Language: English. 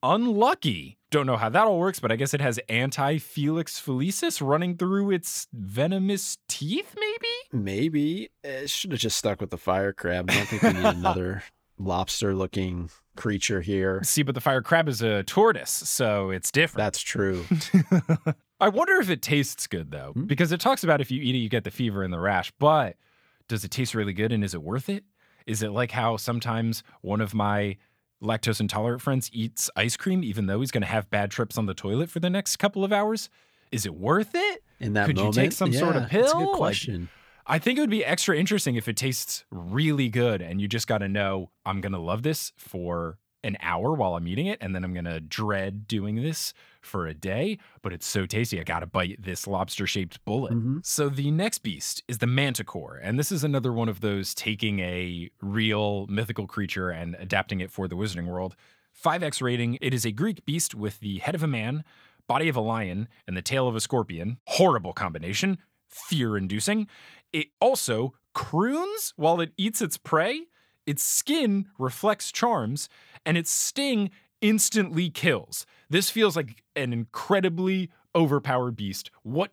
unlucky. Don't know how that all works, but I guess it has anti-Felix Felicis running through its venomous teeth, maybe? Maybe. It should have just stuck with the fire crab. I don't think we need another lobster-looking... Creature here. See, but the fire crab is a tortoise, so it's different. That's true. I wonder if it tastes good though, because it talks about if you eat it, you get the fever and the rash. But does it taste really good? And is it worth it? Is it like how sometimes one of my lactose intolerant friends eats ice cream, even though he's going to have bad trips on the toilet for the next couple of hours? Is it worth it in that Could moment? Could you take some yeah, sort of pill? That's a good question. Like, I think it would be extra interesting if it tastes really good and you just got to know I'm going to love this for an hour while I'm eating it, and then I'm going to dread doing this for a day. But it's so tasty, I got to bite this lobster shaped bullet. Mm-hmm. So the next beast is the manticore, and this is another one of those taking a real mythical creature and adapting it for the wizarding world. 5x rating. It is a Greek beast with the head of a man, body of a lion, and the tail of a scorpion. Horrible combination. Fear inducing. It also croons while it eats its prey. Its skin reflects charms and its sting instantly kills. This feels like an incredibly overpowered beast. What